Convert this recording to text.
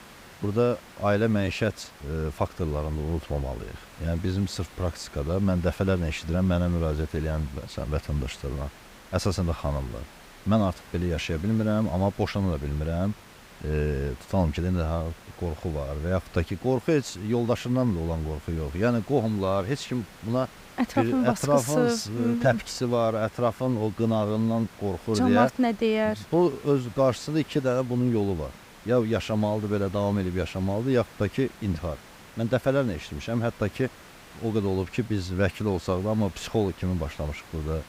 Burda ailə məişət ə, faktorlarını unutmamalıyıq. Yəni bizim sırf praktikada mən dəfələrlə eşitdirəm mənə müraciət edən vətəndaşlardan əsasən də xanımlar Mən artıq belə yaşaya bilmirəm, amma boşnama da bilmirəm. E, tutalım ki, dəndə hər bir qorxu var və yaxud ki, qorxu heç yoldaşından da olan qorxu yox. Yəni qohumlar, heç kim buna ətrafalsı təpqisi var, ətrafın o qınağından qorxur deyə. Cəmart nə deyər? Bu öz qarşısında 2 dənə bunun yolu var. Ya yaşamalıdır belə davam edib yaşamalıdır, yaxud da ki, intihar. Mən dəfələrlə eşitmişəm, hətta ki, o qədər olub ki, biz vəkil olsaq da, amma psixoloq kimi başlamışıq burada